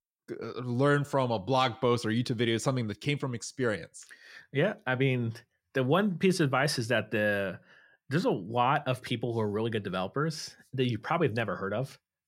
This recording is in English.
Learn from a blog post or YouTube video—something that came from experience. Yeah, I mean, the one piece of advice is that the, there's a lot of people who are really good developers that you probably have never heard of,